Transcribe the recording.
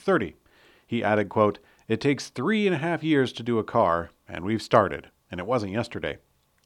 thirty he added quote it takes three and a half years to do a car and we've started and it wasn't yesterday.